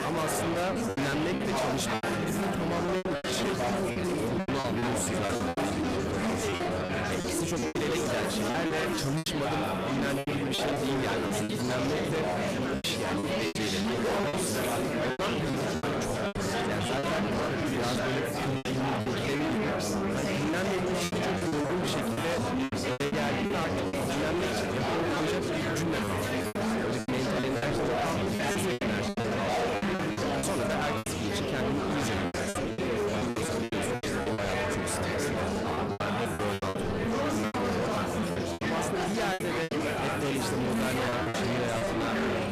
Ama aslında dinlenmek ve çalışmak birbirini tamamlayan iki şey Hı-hı. olduğunu anlıyorsun zaten hani belli bir noktadan sonra. Ya ikisi çok el ele giden şeyler ve çalışmadım, dinlendim gibi bir şey değil yani. Aslında dinlenmek de bir iş yani, bir beceri. Efor istiyor. Ondan büyük ihtimalle çok yapamıyoruz. Yani zaten biraz böyle tavuk yumurta ikilemi gibi. Hani dinlenmediğin için çok yorgun bir şekilde eve geldiğinde artık dinlenmek için efor koyacak bir gücün de kalmıyor. Öyle bir mental enerjin de kalmıyor, fiziksel enerjin de kalmıyor. Sonra da ertesi gün için kendini iyice yoruyorsun. Ondan sonra diyorsun ki işte benim hayatım çok stresli ben hep burnout oluyorum bilmem ne oluyorum. Ama aslında bir yerde de hep böyle işte modern hayatı şehir hayatına